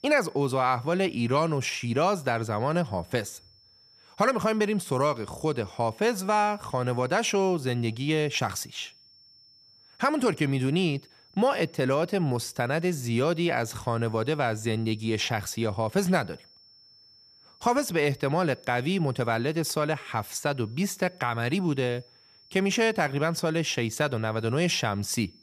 این از اوضاع احوال ایران و شیراز در زمان حافظ حالا میخوایم بریم سراغ خود حافظ و خانوادهش و زندگی شخصیش همونطور که میدونید ما اطلاعات مستند زیادی از خانواده و زندگی شخصی حافظ نداریم حافظ به احتمال قوی متولد سال 720 قمری بوده که میشه تقریبا سال 699 شمسی